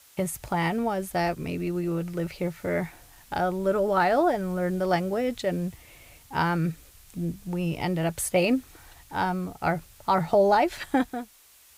His plan was that maybe we would live here for a little while and learn the language, and um, we ended up staying um, our, our whole life.